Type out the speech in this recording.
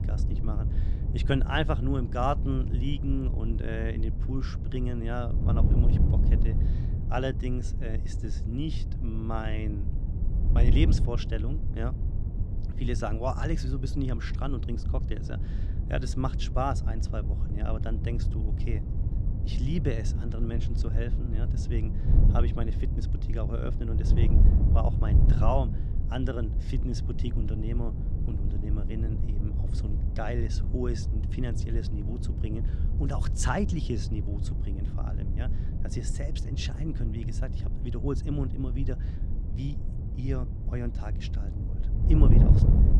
nicht machen. Ich könnte einfach nur im Garten liegen und äh, in den Pool springen, ja, wann auch immer ich Bock hätte. Allerdings äh, ist es nicht mein, meine Lebensvorstellung. Ja? Viele sagen: wow, Alex, wieso bist du nicht am Strand und trinkst Cocktails? Ja? ja, das macht Spaß, ein, zwei Wochen, ja, aber dann denkst du, okay, ich liebe es, anderen Menschen zu helfen. Ja, deswegen habe ich meine Fitnessboutique auch eröffnet und deswegen war auch mein Traum, anderen Fitnessboutique-Unternehmer und Unternehmerinnen eben auf so ein geiles, hohes finanzielles Niveau zu bringen und auch zeitliches Niveau zu bringen, vor allem, ja, dass ihr selbst entscheiden könnt. Wie gesagt, ich wiederhole es immer und immer wieder, wie ihr euren Tag gestalten wollt. Immer wieder aufs Neue.